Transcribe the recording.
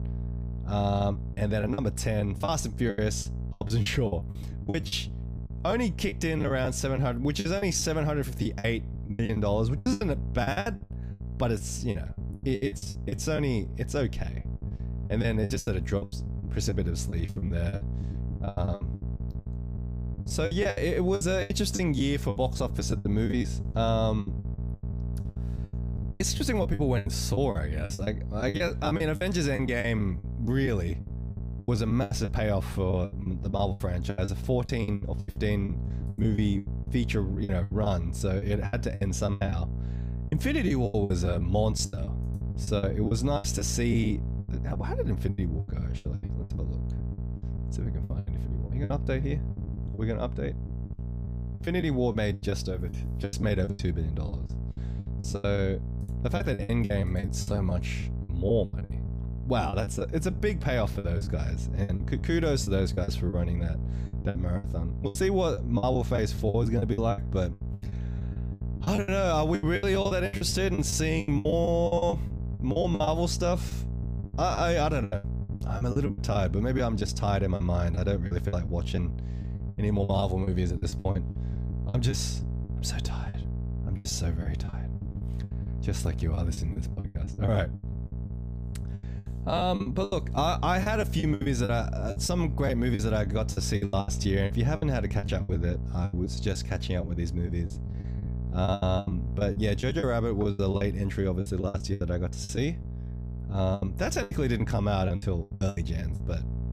Um, and then at number ten, Fast and Furious Hobbs and Shaw, which only kicked in around seven hundred, which is only seven hundred fifty-eight million dollars, which isn't bad, but it's you know it's it's only it's okay. And then it just sort of drops precipitously from there um so yeah it was an interesting year for box office at the movies um it's interesting what people went and saw i guess like i guess i mean avengers endgame really was a massive payoff for the marvel franchise a 14 or 15 movie feature you know run so it had to end somehow infinity war was a monster so it was nice to see how did infinity war go actually let's have a look Let's see if we can find Infinity War. Are you gonna update here? Are we gonna update? Infinity War made just over just made over $2 billion. So the fact that Endgame made so much more money. Wow, that's a, it's a big payoff for those guys. And kudos to those guys for running that that marathon. We'll see what Marvel Phase 4 is gonna be like, but I don't know. Are we really all that interested in seeing more more Marvel stuff? I, I, I don't know. I'm a little bit tired, but maybe I'm just tired in my mind. I don't really feel like watching any more Marvel movies at this point. I'm just, I'm so tired. I'm just so very tired. Just like you are listening to this podcast. All right. Um, but look, I, I had a few movies that are, uh, some great movies that I got to see last year. And if you haven't had a catch up with it, I would suggest catching up with these movies. Um, but yeah, Jojo Rabbit was a late entry, obviously, last year that I got to see. Um, that technically didn't come out until early Jan's, but